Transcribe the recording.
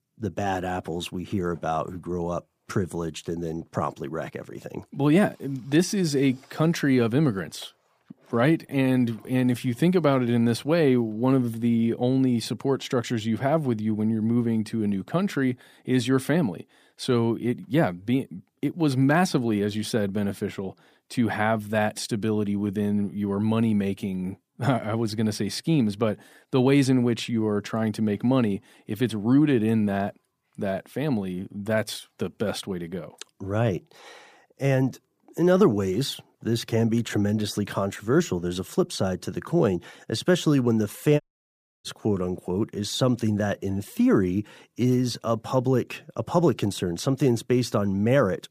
the bad apples we hear about who grow up privileged and then promptly wreck everything. Well, yeah, this is a country of immigrants right and and if you think about it in this way one of the only support structures you have with you when you're moving to a new country is your family so it yeah be, it was massively as you said beneficial to have that stability within your money making I, I was going to say schemes but the ways in which you're trying to make money if it's rooted in that that family that's the best way to go right and in other ways this can be tremendously controversial there's a flip side to the coin especially when the family business quote unquote is something that in theory is a public a public concern something that's based on merit